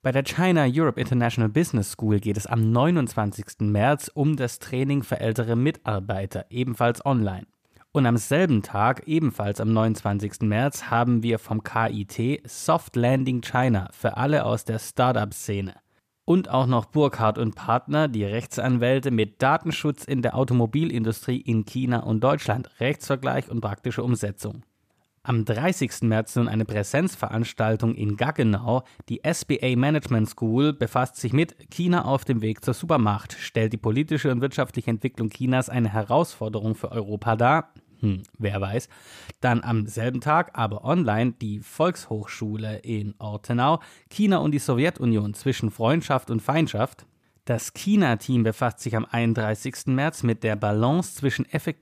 Bei der China Europe International Business School geht es am 29. März um das Training für ältere Mitarbeiter, ebenfalls online. Und am selben Tag, ebenfalls am 29. März, haben wir vom KIT Soft Landing China für alle aus der Startup-Szene. Und auch noch Burkhard und Partner, die Rechtsanwälte mit Datenschutz in der Automobilindustrie in China und Deutschland, Rechtsvergleich und praktische Umsetzung. Am 30. März nun eine Präsenzveranstaltung in Gaggenau, die SBA Management School befasst sich mit China auf dem Weg zur Supermacht, stellt die politische und wirtschaftliche Entwicklung Chinas eine Herausforderung für Europa dar, hm, wer weiß. Dann am selben Tag aber online die Volkshochschule in Ortenau, China und die Sowjetunion zwischen Freundschaft und Feindschaft, das China-Team befasst sich am 31. März mit der Balance zwischen